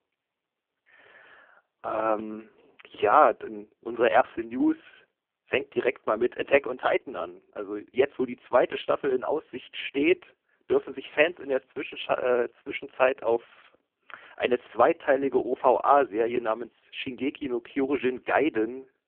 Ähm, ja denn unsere erste news fängt direkt mal mit attack on titan an. also jetzt wo die zweite staffel in aussicht steht dürfen sich fans in der Zwischen- äh, zwischenzeit auf eine zweiteilige OVA-Serie namens Shingeki no Kyojin Gaiden